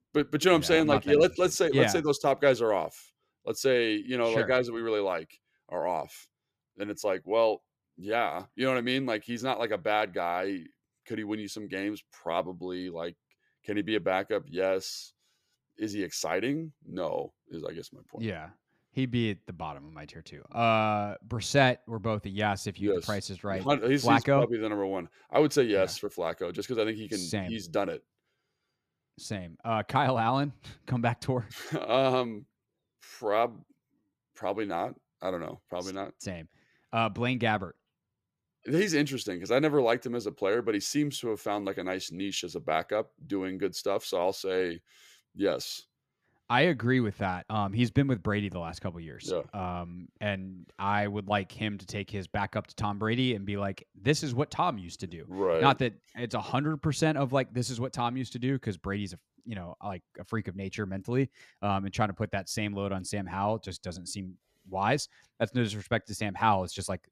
you know what yeah, I'm saying. I'm like yeah, let's interested. let's say yeah. let's say those top guys are off. Let's say you know sure. like guys that we really like are off, and it's like well yeah you know what I mean. Like he's not like a bad guy. Could he win you some games? Probably. Like can he be a backup? Yes. Is he exciting? No. Is I guess my point. Yeah. He'd be at the bottom of my tier two. Uh, Brissett, we're both a yes if you, yes. the price is right. He's, Flacco? He's probably the number one. I would say yes yeah. for Flacco, just because I think he can, Same. he's done it. Same. Uh, Kyle Allen, come back tour? um, prob- probably not. I don't know. Probably not. Same. Uh, Blaine Gabbert. He's interesting because I never liked him as a player, but he seems to have found like a nice niche as a backup doing good stuff. So I'll say yes i agree with that um, he's been with brady the last couple of years yeah. um, and i would like him to take his back up to tom brady and be like this is what tom used to do right. not that it's 100% of like this is what tom used to do because brady's a you know like a freak of nature mentally um, and trying to put that same load on sam Howell just doesn't seem wise that's no disrespect to sam Howell. it's just like